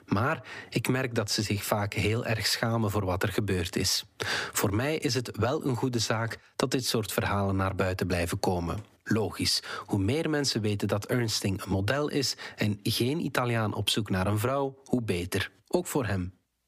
maar ik merk dat ze zich vaak heel erg schamen voor wat er gebeurd is. Voor mij is het wel een goede zaak dat dit soort verhalen naar buiten blijven komen. Logisch, hoe meer mensen weten dat Ernsting een model is en geen Italiaan op zoek naar een vrouw, hoe beter. Ook voor hem.